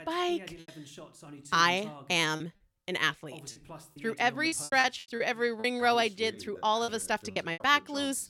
bike i am an athlete through every stretch through every ring row i did through all of the stuff to get my back loose